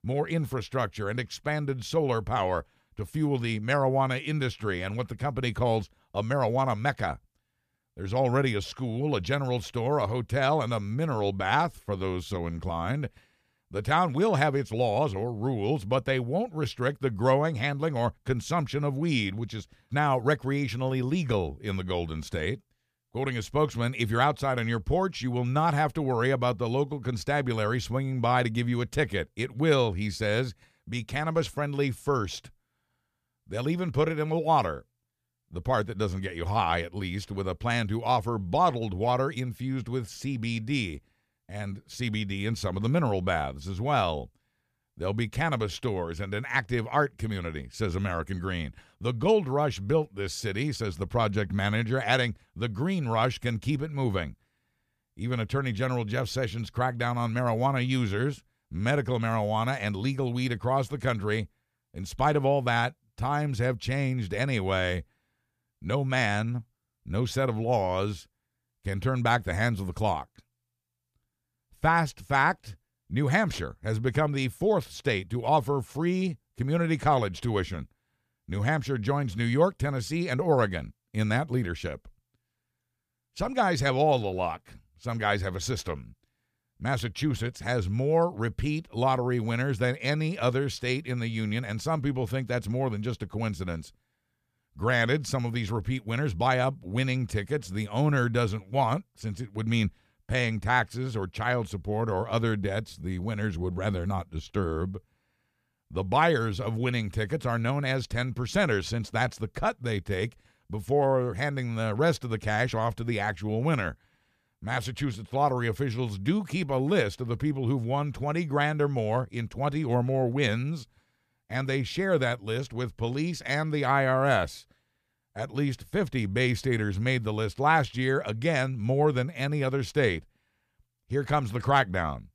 more infrastructure and expanded solar power to fuel the marijuana industry and what the company calls a marijuana mecca there's already a school, a general store, a hotel, and a mineral bath for those so inclined. The town will have its laws or rules, but they won't restrict the growing, handling, or consumption of weed, which is now recreationally legal in the Golden State. Quoting a spokesman, if you're outside on your porch, you will not have to worry about the local constabulary swinging by to give you a ticket. It will, he says, be cannabis friendly first. They'll even put it in the water the part that doesn't get you high at least with a plan to offer bottled water infused with cbd and cbd in some of the mineral baths as well there'll be cannabis stores and an active art community says american green the gold rush built this city says the project manager adding the green rush can keep it moving even attorney general jeff sessions crackdown on marijuana users medical marijuana and legal weed across the country in spite of all that times have changed anyway no man, no set of laws can turn back the hands of the clock. Fast fact New Hampshire has become the fourth state to offer free community college tuition. New Hampshire joins New York, Tennessee, and Oregon in that leadership. Some guys have all the luck, some guys have a system. Massachusetts has more repeat lottery winners than any other state in the union, and some people think that's more than just a coincidence. Granted, some of these repeat winners buy up winning tickets the owner doesn't want, since it would mean paying taxes or child support or other debts the winners would rather not disturb. The buyers of winning tickets are known as 10 percenters, since that's the cut they take before handing the rest of the cash off to the actual winner. Massachusetts lottery officials do keep a list of the people who've won 20 grand or more in 20 or more wins and they share that list with police and the irs at least 50 bay staters made the list last year again more than any other state here comes the crackdown